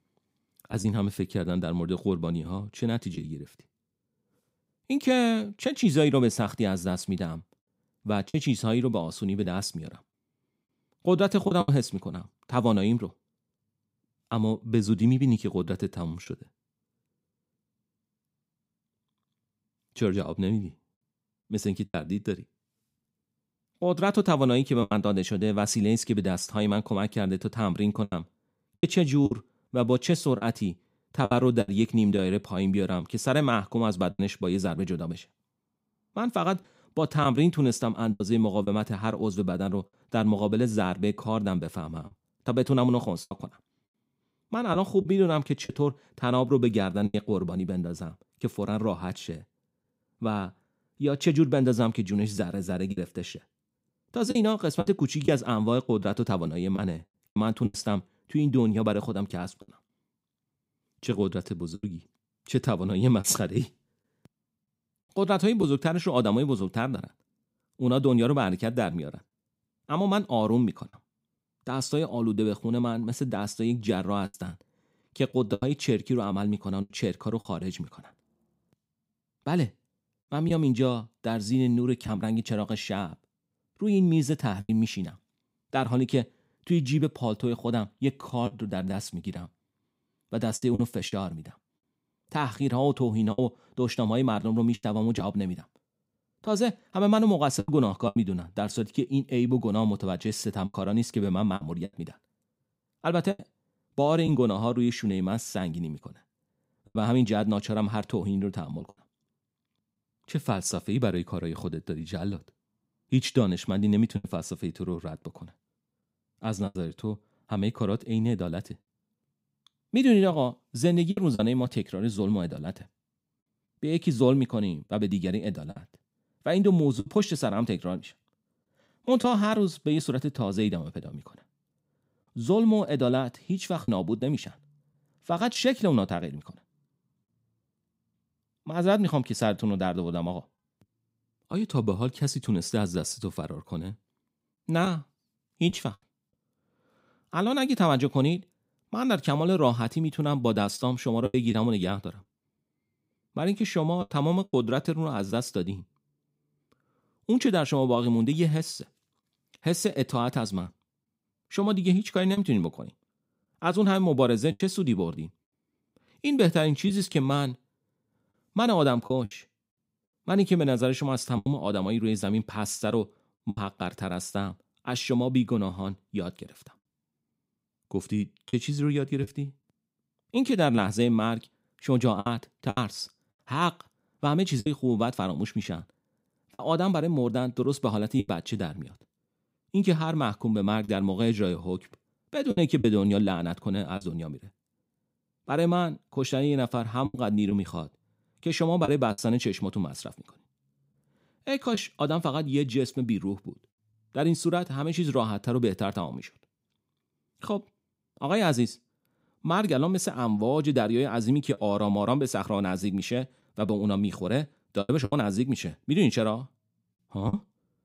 از این همه فکر کردن در مورد قربانی ها چه نتیجه گرفتی؟ اینکه چه چیزایی رو به سختی از دست میدم؟ و چه چیزهایی رو به آسونی به دست میارم. قدرت خودم رو حس میکنم. تواناییم رو. اما به زودی میبینی که قدرت تموم شده. چرا جواب نمیدی؟ مثل اینکه تردید داری؟ قدرت و توانایی که به من داده شده وسیله است که به دستهای من کمک کرده تا تمرین کنم که چه جور و با چه سرعتی تبر رو در یک نیم دایره پایین بیارم که سر محکوم از بدنش با یه ضربه جدا بشه. من فقط با تمرین تونستم اندازه مقاومت هر عضو بدن رو در مقابل ضربه کاردم بفهمم تا بتونم اونو خونسا کنم. من الان خوب میدونم که چطور تناب رو به گردن یک قربانی بندازم که فورا راحت شه و یا جور بندازم که جونش ذره ذره گرفته شه. تازه اینا قسمت کوچیکی از انواع قدرت و توانایی منه که من تونستم تو این دنیا برای خودم کسب کنم. چه قدرت بزرگی، چه توانایی مسخره‌ای. قدرت های بزرگترش رو آدمای بزرگتر دارن اونا دنیا رو به حرکت در میارن اما من آروم میکنم دستای آلوده به خون من مثل دستای یک جراح هستن که قده های چرکی رو عمل میکنن و چرکا رو خارج میکنن بله من میام اینجا در زین نور کمرنگ چراغ شب روی این میز تحریم میشینم در حالی که توی جیب پالتوی خودم یک کارد رو در دست میگیرم و دسته اونو فشار میدم ها و توهین ها و دشنام های مردم رو میشنوم و جواب نمیدم تازه همه منو مقصر و گناهکار میدونن در صورتی که این عیب و گناه متوجه ستمکارا نیست که به من مأموریت میدن البته بار این گناه ها روی شونه من سنگینی میکنه و به همین جد ناچارم هر توهین رو تحمل کنم چه فلسفه ای برای کارهای خودت داری جلاد هیچ دانشمندی نمیتونه فلسفه تو رو رد بکنه از نظر تو همه ای کارات عین عدالته میدونید آقا زندگی روزانه ما تکرار ظلم و عدالته به یکی ظلم میکنیم و به دیگری عدالت و این دو موضوع پشت سر هم تکرار میشه منتها هر روز به یه صورت تازه ادامه پیدا میکنه ظلم و عدالت هیچ وقت نابود نمیشن فقط شکل اونا تغییر میکنه معذرت میخوام که سرتون رو درد بودم آقا آیا تا به حال کسی تونسته از دست تو فرار کنه نه هیچ وقت الان اگه توجه کنید من در کمال راحتی میتونم با دستام شما رو بگیرم و نگه دارم. برای اینکه شما تمام قدرت رو, رو از دست دادین. اون چه در شما باقی مونده یه حسه. حس اطاعت از من. شما دیگه هیچ کاری نمیتونین بکنین. از اون همه مبارزه چه سودی بردین؟ این بهترین است که من من آدم کش من این که به نظر شما از تمام آدمایی روی زمین پستر و محقرتر هستم از شما بیگناهان یاد گرفتم. گفتی چه چیزی رو یاد گرفتی؟ اینکه در لحظه مرگ شجاعت، ترس، حق و همه چیزهای خوبت فراموش میشن و آدم برای مردن درست به حالت یه بچه در میاد. اینکه هر محکوم به مرگ در موقع اجرای حکم بدونه که به دنیا لعنت کنه از دنیا میره. برای من کشتن یه نفر همونقدر نیرو میخواد که شما برای بستن چشماتو مصرف میکنید. ای کاش آدم فقط یه جسم بیروح بود. در این صورت همه چیز راحتتر و بهتر تمام میشد. خب آقای عزیز مرگ الان مثل امواج دریای عظیمی که آرام آرام به صخره نزدیک میشه و به اونا میخوره داره به شما نزدیک میشه میدونین چرا ها